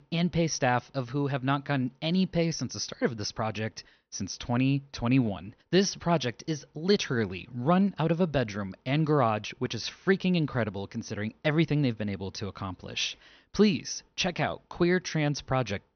and pay staff of who have not gotten any pay since the start of this project since 2021. This project is literally run out of a bedroom and garage, which is freaking incredible considering everything they've been able to accomplish. Please check out